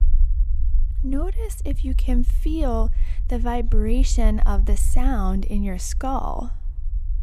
notice if you can feel the vibration of the sound in your skull